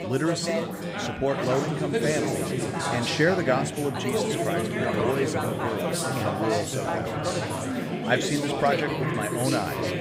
literacy, support low-income families, and share the gospel of Jesus Christ with boys and girls in rural South Africa. I've seen this project with my own eyes.